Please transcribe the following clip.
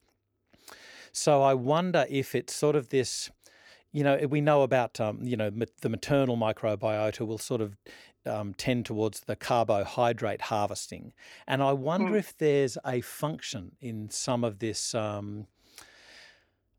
So I wonder if it's sort of this, you know, we know about, um, you know, ma- the maternal microbiota will sort of um, tend towards the carbohydrate harvesting. And I wonder yeah. if there's a function in some of this um,